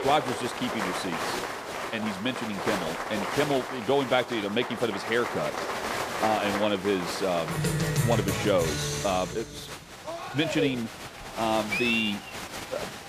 Rogers just keeping receipts and he's mentioning Kimmel and Kimmel going back to making fun of his haircut uh, in one of his shows, mentioning